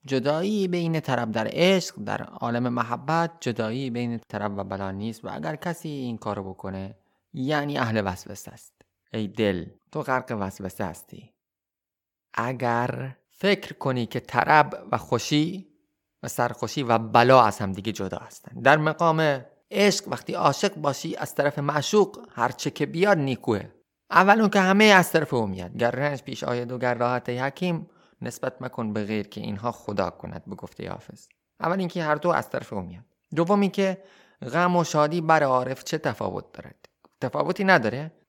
جدایی بین طرف در عشق در عالم محبت جدایی بین طرب و بلا نیست و اگر کسی این کار بکنه یعنی اهل وسوسه است ای دل تو غرق وسوسه هستی اگر فکر کنی که طرب و خوشی و سرخوشی و بلا از هم دیگه جدا هستن در مقام عشق وقتی عاشق باشی از طرف معشوق هر چه که بیاد نیکوه اون که همه از طرف او میاد گر پیش آید و گر راحت حکیم نسبت مکن به غیر که اینها خدا کند گفته یحافظ اول اینکه هر دو از طرف اون میاد دومی که غم و شادی بر عارف چه تفاوت دارد؟ تفاوتی نداره